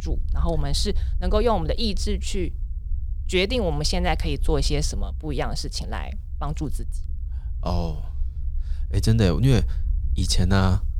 ，然后我们是能够用我们的意志去决定我们现在可以做一些什么不一样的事情来帮助自己。哦，哎、欸，真的，因为以前呢、啊